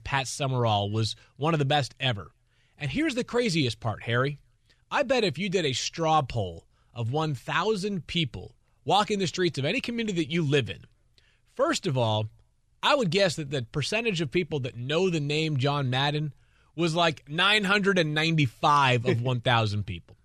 Pat Summerall was one of the best ever. And here's the craziest part, Harry. I bet if you did a straw poll of 1,000 people walking the streets of any community that you live in, first of all, I would guess that the percentage of people that know the name John Madden was like 995 of 1,000 people.